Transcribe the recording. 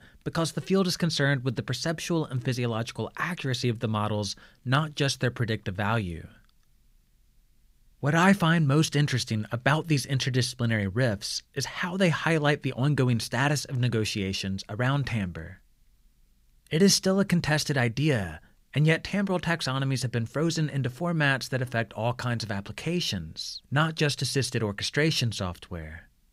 because the field is concerned with the perceptual and physiological accuracy of the models, not just their predictive value. What I find most interesting about these interdisciplinary rifts is how they highlight the ongoing status of negotiations around timbre. It is still a contested idea, and yet, timbral taxonomies have been frozen into formats that affect all kinds of applications, not just assisted orchestration software.